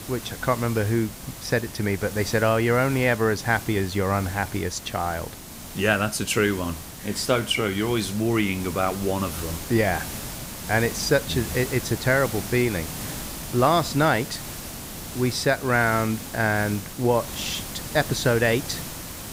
which I can't remember who said it to me, but they said, "Oh, you're only ever as happy as your unhappiest child." Yeah, that's a true one. It's so true. You're always worrying about one of them. Yeah, and it's such a—it's yeah. a, it, a terrible feeling. Last night we sat around and watched episode 8